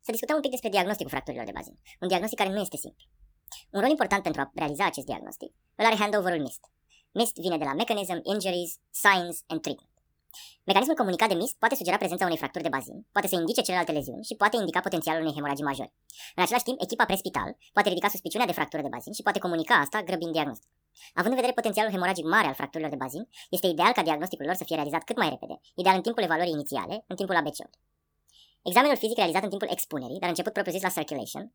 Să discutăm un pic despre diagnosticul fracturilor de bazin. Un diagnostic care nu este simplu. Un rol important pentru a realiza acest diagnostic îl are handoverul MIST. MIST vine de la Mechanism, Injuries, Signs and Treatment. Mecanismul comunicat de MIST poate sugera prezența unei fracturi de bazin, poate să indice celelalte leziuni și poate indica potențialul unei hemoragii majori. În același timp, echipa prespital poate ridica suspiciunea de fractură de bazin și poate comunica asta grăbind diagnostic. Având în vedere potențialul hemoragic mare al fracturilor de bazin, este ideal ca diagnosticul lor să fie realizat cât mai repede, ideal în timpul evaluării inițiale, în timpul ABC-ului. Examenul fizic realizat în timpul expunerii, dar început propriu-zis la circulation,